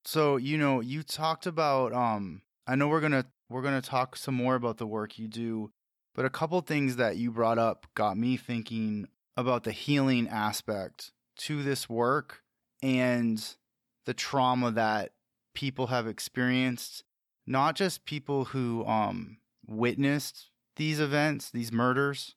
So, you know, you talked about, um, I know we're going to, we're going to talk some more about the work you do, but a couple of things that you brought up got me thinking about the healing aspect to this work. And the trauma that people have experienced, not just people who um, witnessed these events, these murders,